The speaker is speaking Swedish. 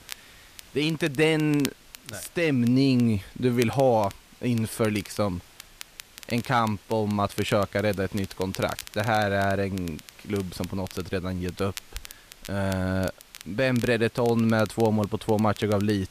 det är inte den nej. stämning du vill ha inför liksom en kamp om att försöka rädda ett nytt kontrakt. Det här är en klubb som på något sätt redan gett upp. Uh, ben Bredeton med två mål på två matcher gav